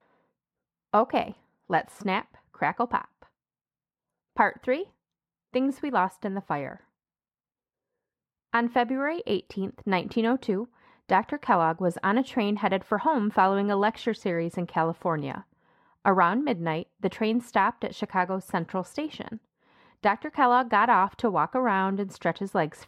okay let's snap crackle pop part three things we lost in the fire on february eighteenth nineteen oh two dr kellogg was on a train headed for home following a lecture series in california around midnight the train stopped at chicago's central station. Dr. Kellogg got off to walk around and stretch his legs